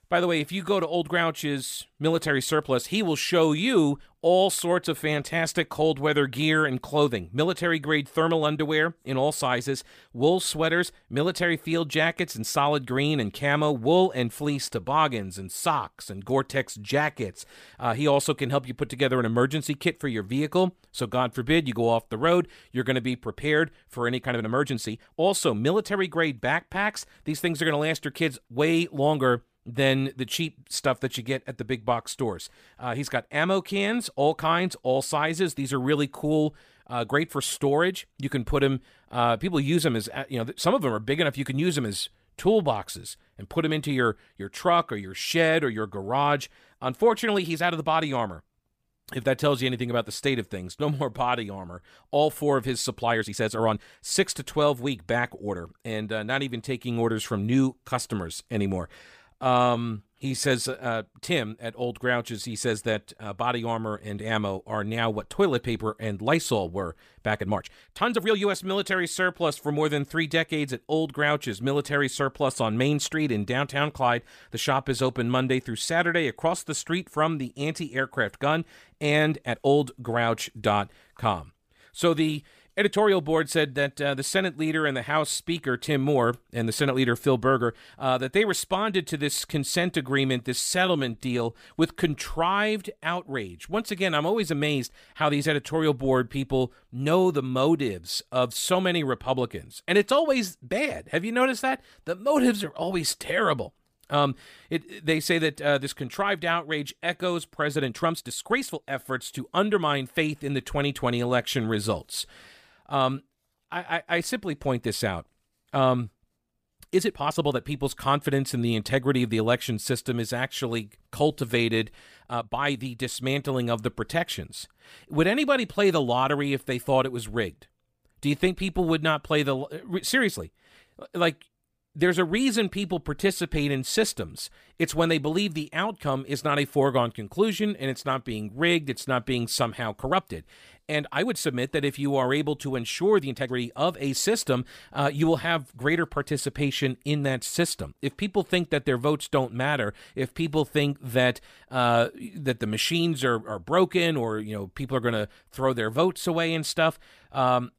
by the way, if you go to Old Grouch's military surplus, he will show you. All sorts of fantastic cold weather gear and clothing, military grade thermal underwear in all sizes, wool sweaters, military field jackets in solid green and camo, wool and fleece toboggans, and socks and Gore-Tex jackets. Uh, he also can help you put together an emergency kit for your vehicle, so God forbid you go off the road, you're going to be prepared for any kind of an emergency. Also, military grade backpacks. These things are going to last your kids way longer than the cheap stuff that you get at the big box stores. Uh, he's got ammo cans all kinds all sizes these are really cool uh, great for storage you can put them uh, people use them as you know some of them are big enough you can use them as toolboxes and put them into your, your truck or your shed or your garage unfortunately he's out of the body armor if that tells you anything about the state of things no more body armor all four of his suppliers he says are on six to twelve week back order and uh, not even taking orders from new customers anymore um, he says, uh, Tim at Old Grouch's, he says that uh, body armor and ammo are now what toilet paper and Lysol were back in March. Tons of real U.S. military surplus for more than three decades at Old Grouch's military surplus on Main Street in downtown Clyde. The shop is open Monday through Saturday across the street from the anti aircraft gun and at oldgrouch.com. So the editorial board said that uh, the senate leader and the house speaker tim moore and the senate leader phil berger uh, that they responded to this consent agreement this settlement deal with contrived outrage once again i'm always amazed how these editorial board people know the motives of so many republicans and it's always bad have you noticed that the motives are always terrible um, it they say that uh, this contrived outrage echoes President Trump's disgraceful efforts to undermine faith in the 2020 election results. Um, I, I simply point this out. Um, is it possible that people's confidence in the integrity of the election system is actually cultivated uh, by the dismantling of the protections? Would anybody play the lottery if they thought it was rigged? Do you think people would not play the seriously, like? There's a reason people participate in systems. It's when they believe the outcome is not a foregone conclusion, and it's not being rigged, it's not being somehow corrupted. And I would submit that if you are able to ensure the integrity of a system, uh, you will have greater participation in that system. If people think that their votes don't matter, if people think that uh, that the machines are, are broken, or you know people are going to throw their votes away and stuff, um,